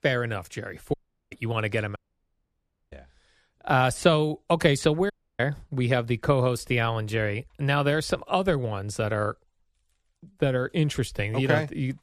Fair enough, Jerry. Four right? You want to get them yeah? Uh, so, okay, so we're there. We have the co-host, the Alan Jerry. Now there are some other ones that are that are interesting. know okay. you,